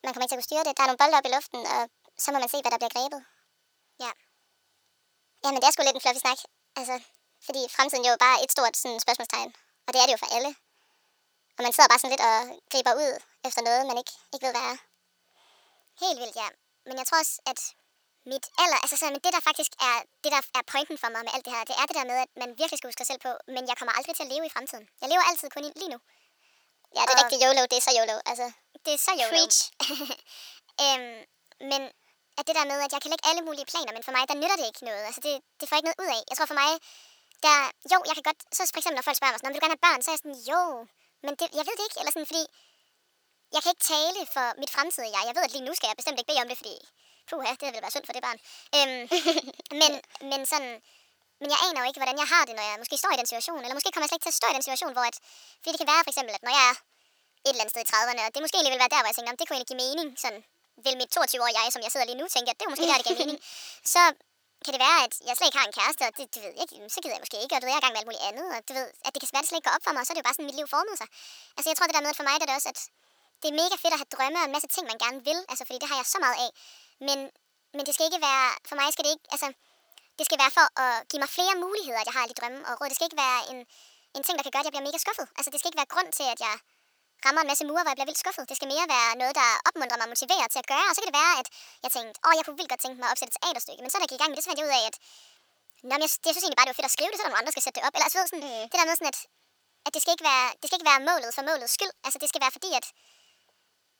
man kommer ikke til at kunne styre det. Der er nogle bolde op i luften, og så må man se, hvad der bliver grebet. Ja. Yeah. Ja, men det er sgu lidt en fluffy snak. Altså, fordi fremtiden jo er bare et stort sådan, spørgsmålstegn. Og det er det jo for alle. Og man sidder bare sådan lidt og griber ud efter noget, man ikke, ikke ved, hvad er. Helt vildt, ja. Men jeg tror også, at mit alder, altså sådan, men det der faktisk er, det der er pointen for mig med alt det her, det er det der med, at man virkelig skal huske sig selv på, men jeg kommer aldrig til at leve i fremtiden. Jeg lever altid kun i lige nu. Ja, det Og... er rigtig YOLO. Det er så YOLO. Altså... Det er så YOLO. Preach. øhm, men at det der med, at jeg kan lægge alle mulige planer, men for mig, der nytter det ikke noget. Altså, det, det, får jeg ikke noget ud af. Jeg tror for mig, der... Jo, jeg kan godt... Så for eksempel, når folk spørger mig om vil du gerne have børn? Så er jeg sådan, jo... Men det, jeg ved det ikke, eller sådan, fordi jeg kan ikke tale for mit fremtidige jeg. Jeg ved, at lige nu skal jeg bestemt ikke bede om det, fordi puha, det ville være synd for det barn. Øhm, men, ja. men, sådan... Men jeg aner jo ikke, hvordan jeg har det, når jeg måske står i den situation, eller måske kommer jeg slet ikke til at stå i den situation, hvor at... Fordi det kan være for eksempel, at når jeg er et eller andet sted i 30'erne, og det måske egentlig vil være der, hvor jeg tænker, om det kunne egentlig give mening, sådan vil mit 22-årige jeg, som jeg sidder lige nu, tænker, at det var måske der, det gav mening, så kan det være, at jeg slet ikke har en kæreste, og det, du ved, jeg, så gider jeg måske ikke, og du ved, jeg er i gang med alt muligt andet, og du ved, at det kan være, at det slet ikke går op for mig, og så er det jo bare sådan, at mit liv formede sig. Altså, jeg tror, det der med, at for mig der er det også, at det er mega fedt at have drømme og en masse ting, man gerne vil, altså, fordi det har jeg så meget af, men, men det skal ikke være, for mig skal det ikke, altså, det skal være for at give mig flere muligheder, at jeg har alle de drømme og råd. Det skal ikke være en, en ting, der kan gøre, at jeg bliver mega skuffet. Altså, det skal ikke være grund til, at jeg rammer en masse murer, hvor jeg bliver vildt skuffet. Det skal mere være noget, der opmuntrer mig og motiverer til at gøre. Og så kan det være, at jeg tænkte, åh, oh, jeg kunne vildt godt tænke mig at opsætte et teaterstykke. Men så da jeg gik i gang med det, så fandt jeg ud af, at Nå, men jeg, det, jeg, synes egentlig bare, det var fedt at skrive det, så er der nogle andre, der skal sætte det op. Eller altså, ved, sådan, mm. det der med sådan, at, at det skal, ikke være, det skal ikke være målet for målets skyld. Altså, det skal være fordi, at,